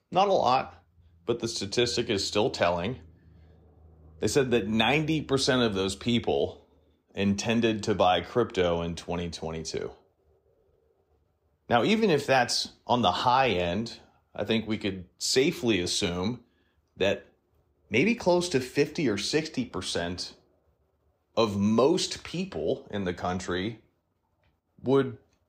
Not a lot, but the statistic is still telling. They said that ninety percent of those people intended to buy crypto in 2022. Now, even if that's on the high end, I think we could safely assume that maybe close to fifty or sixty percent. Of most people in the country would